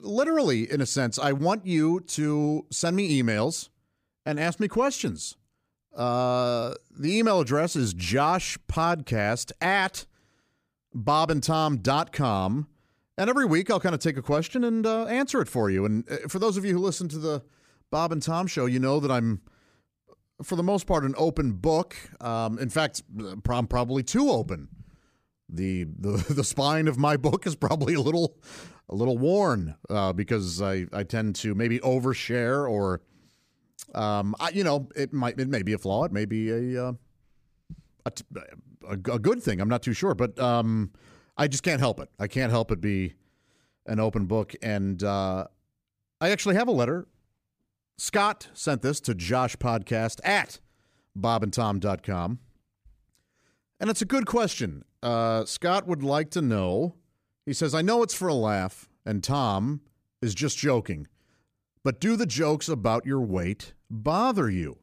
literally, in a sense, I want you to send me emails and ask me questions. Uh, the email address is JoshPodcast at bobandtom.com. And every week, I'll kind of take a question and uh, answer it for you. And for those of you who listen to the Bob and Tom Show, you know that I'm, for the most part, an open book. Um, in fact, I'm probably too open. The, the The spine of my book is probably a little a little worn uh, because I, I tend to maybe overshare or, um, I, you know, it might it may be a flaw, it may be a, uh, a, a a good thing. I'm not too sure, but um. I just can't help it. I can't help it be an open book. And uh, I actually have a letter. Scott sent this to Josh Podcast at bobandtom.com. And it's a good question. Uh, Scott would like to know. He says, I know it's for a laugh, and Tom is just joking, but do the jokes about your weight bother you?